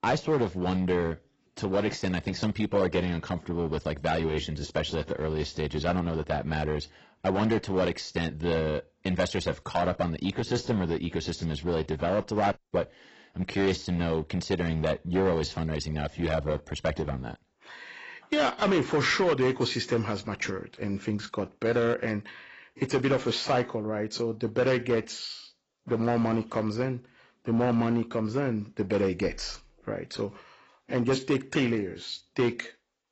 I sort of wonder to what extent, I think some people are getting uncomfortable with like valuations, especially at the earliest stages. I don't know that that matters. I wonder to what extent the investors have caught up on the ecosystem or the ecosystem has really developed a lot. But I'm curious to know, considering that you're always fundraising now, if you have a perspective on that. Yeah, I mean, for sure, the ecosystem has matured and things got better. And it's a bit of a cycle, right? So, the better it gets, the more money comes in. The more money comes in, the better it gets, right? So, and just take three layers take